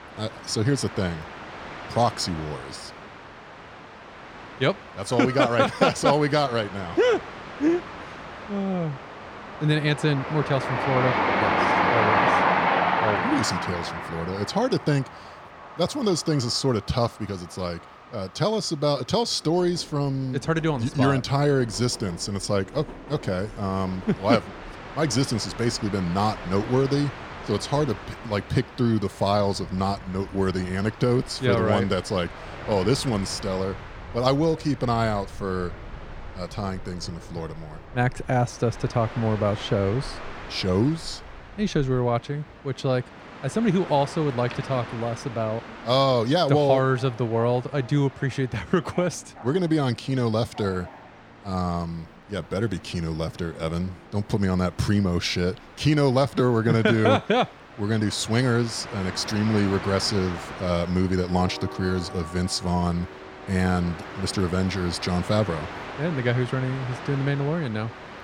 uh, so here's the thing proxy wars yep that's all we got right now. that's all we got right now uh, and then Anton, more tales from florida yes always always we do some tales from florida it's hard to think that's one of those things that's sort of tough because it's like uh tell us about uh, tell stories from it's hard to do on the y- spot. your entire existence and it's like oh okay um well I have it's, my existence has basically been not noteworthy so it's hard to p- like pick through the files of not noteworthy anecdotes for yeah, the right. one that's like oh this one's stellar but i will keep an eye out for uh, tying things into florida more max asked us to talk more about shows shows any shows we were watching which like as somebody who also would like to talk less about oh uh, yeah the well, horrors of the world i do appreciate that request we're gonna be on kino lefter um yeah, better be Kino Lefter, Evan. Don't put me on that Primo shit. Kino Lefter, we're going to do. we're going to do Swingers, an extremely regressive uh, movie that launched the careers of Vince Vaughn and Mr. Avengers, John Favreau. Yeah, and the guy who's running, he's doing The Mandalorian now.